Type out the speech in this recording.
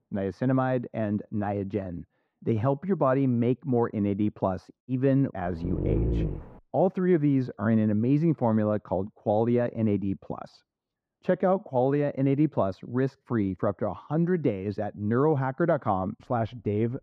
niacinamide and niagen they help your body make more NAD plus even as you age. All three of these are in an amazing formula called Qualia NAD plus. Check out Qualia NAD plus risk free for up to 100 days at neurohacker.com slash Dave